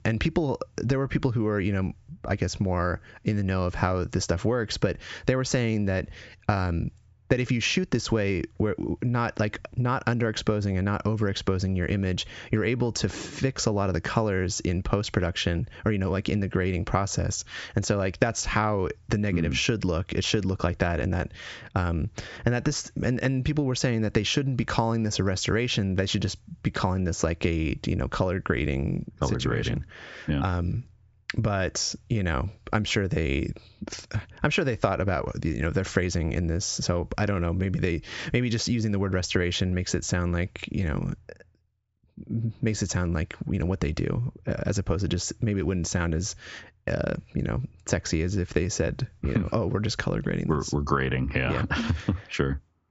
and people, there were people who are, you know I guess more in the know of how this stuff works, but they were saying that. Um, that if you shoot this way where are not like not underexposing and not overexposing your image you're able to fix a lot of the colors in post production or you know like in the grading process and so like that's how the negative mm. should look it should look like that and that um and that this and and people were saying that they shouldn't be calling this a restoration they should just be calling this like a you know color grading color situation grading. Yeah. um but you know i'm sure they I'm sure they thought about you know their phrasing in this so I don't know maybe they maybe just using the word restoration makes it sound like you know makes it sound like you know what they do as opposed to just maybe it wouldn't sound as uh you know sexy as if they said you know oh we're just color grading this. We're, we're grading yeah, yeah. sure